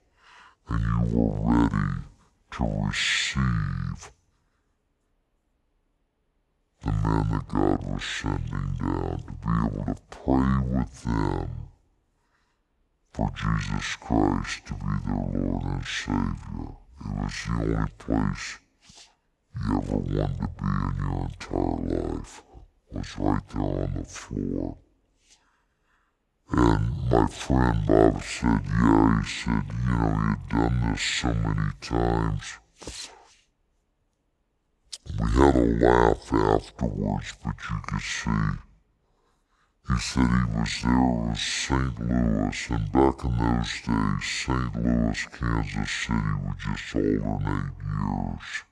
and you were ready to receive the men that God was sending down to be able to pray with them, for Jesus Christ to be their Lord and Savior. It was the only place you ever wanted to be in your entire life. Was right there on the floor, and my friend Bob said, "Yeah," he said, "You know, he had done this so many times." We had a laugh afterwards, but you could see he said he was there, it was St. Louis, and back in those days, St. Louis, Kansas City would just alternate years,